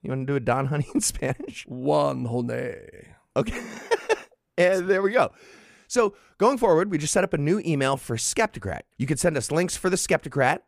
you wanna do a don honey in spanish one whole day. okay and there we go so, going forward, we just set up a new email for Skeptocrat. You can send us links for the Skeptocrat